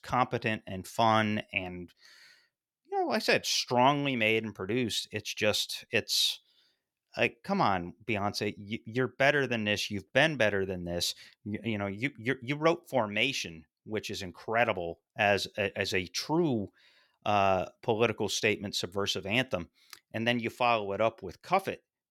competent and fun and. You know, like I said strongly made and produced it's just it's like come on Beyonce you, you're better than this you've been better than this you, you know you you wrote formation which is incredible as a, as a true uh political statement subversive anthem and then you follow it up with Cuffit